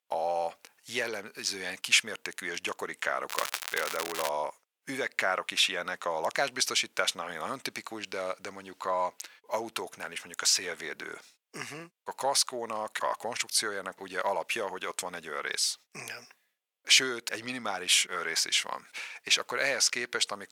a jellemzően kismértékű és gyakori károkat, például a Üvegkárok is ilyenek a lakásbiztosításnál, ami nagyon tipikus, de de mondjuk a autóknál is mondjuk a szélvédő. Uh-huh. A kaszkónak, a konstrukciójának ugye alapja, hogy ott van egy őrész. Sőt, egy minimális őrész is van. És akkor ehhez képest,